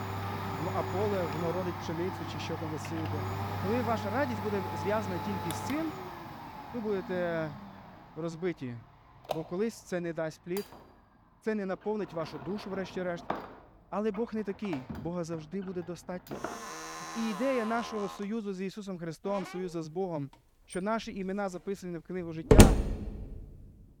а поле воно родить пшеницю чи що там висите, коли ваша радість буде зв'язана тільки з цим, ви будете розбиті, бо колись це не дасть плід, це не наповнить вашу душу, врешті-решт. Але Бог не такий, Бога завжди буде достатньо. І ідея нашого союзу з Ісусом Христом, союзу з Богом, що наші імена, записані в книгу життя,